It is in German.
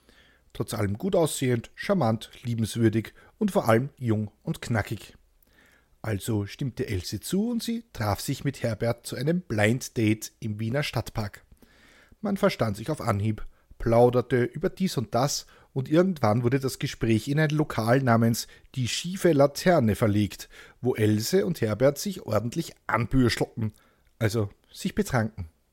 Trotz allem gut aussehend, charmant, liebenswürdig und vor allem jung und knackig. Also stimmte Elsie zu und sie traf sich mit Herbert zu einem Blind-Date im Wiener Stadtpark. Man verstand sich auf Anhieb, plauderte über dies und das und irgendwann wurde das Gespräch in ein Lokal namens die schiefe Laterne verlegt, wo Else und Herbert sich ordentlich anbürschelten, also sich betranken.